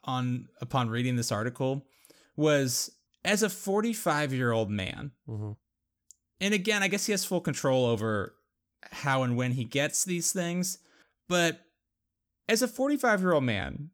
on upon reading this article was, as a forty five year old man, mm-hmm. and again, I guess he has full control over how and when he gets these things but as a 45 year old man